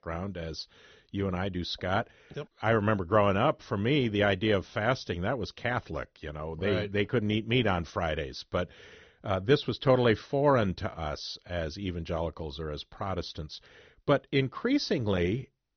as you and i do scott yep. i remember growing up for me the idea of fasting that was catholic you know they right. they couldn't eat meat on fridays but uh, this was totally foreign to us as evangelicals or as protestants but increasingly